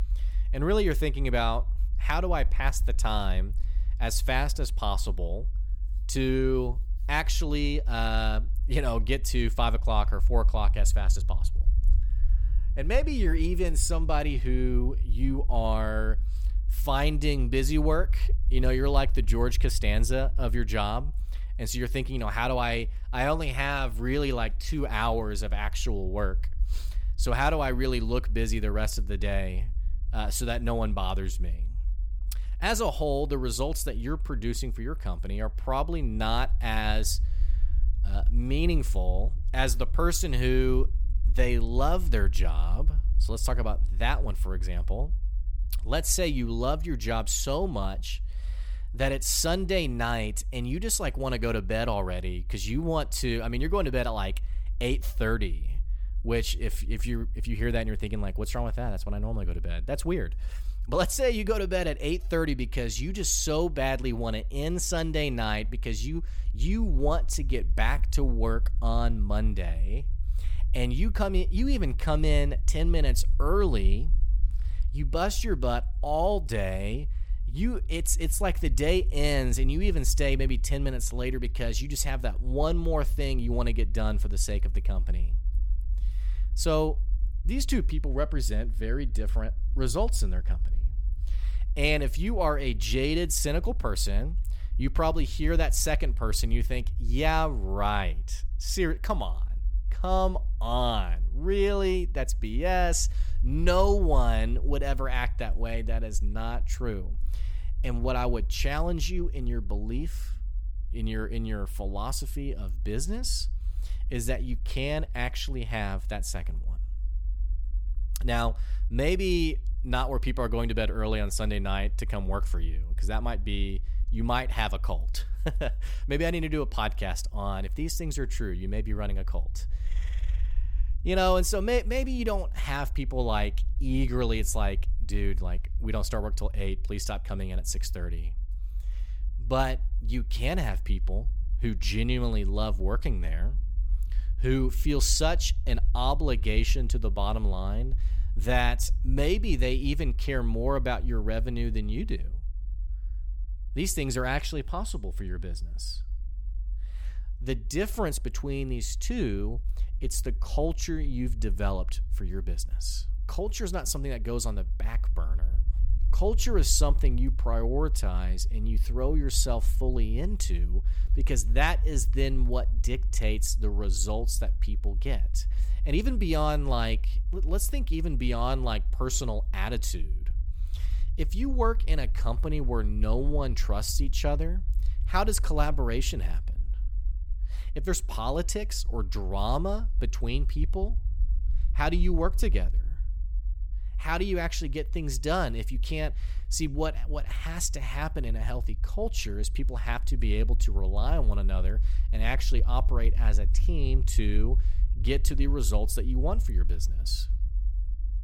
and really you're thinking about how do i pass the time as fast as possible to actually uh, you know get to five o'clock or four o'clock as fast as possible and maybe you're even somebody who you are finding busy work you know you're like the george costanza of your job and so you're thinking, you know, how do I? I only have really like two hours of actual work. So, how do I really look busy the rest of the day uh, so that no one bothers me? As a whole, the results that you're producing for your company are probably not as uh, meaningful as the person who they love their job. So, let's talk about that one, for example. Let's say you love your job so much that it's sunday night and you just like want to go to bed already because you want to i mean you're going to bed at like 8:30 which if if you if you hear that and you're thinking like what's wrong with that that's when i normally go to bed that's weird but let's say you go to bed at 8:30 because you just so badly want to end sunday night because you you want to get back to work on monday and you come in you even come in 10 minutes early you bust your butt all day you it's it's like the day ends and you even stay maybe 10 minutes later because you just have that one more thing you want to get done for the sake of the company. So these two people represent very different results in their company. And if you are a jaded, cynical person, you probably hear that second person, you think, yeah, right. Siri, come on come on really that's bs no one would ever act that way that is not true and what i would challenge you in your belief in your in your philosophy of business is that you can actually have that second one now maybe not where people are going to bed early on sunday night to come work for you because that might be you might have a cult maybe i need to do a podcast on if these things are true you may be running a cult you know and so may, maybe you don't have people like eagerly it's like dude like we don't start work till 8 please stop coming in at 6.30 but you can have people who genuinely love working there who feel such an obligation to the bottom line that maybe they even care more about your revenue than you do these things are actually possible for your business. The difference between these two, it's the culture you've developed for your business. Culture is not something that goes on the back burner. Culture is something you prioritize and you throw yourself fully into because that is then what dictates the results that people get. And even beyond like let's think even beyond like personal attitude if you work in a company where no one trusts each other how does collaboration happen if there's politics or drama between people how do you work together how do you actually get things done if you can't see what, what has to happen in a healthy culture is people have to be able to rely on one another and actually operate as a team to get to the results that you want for your business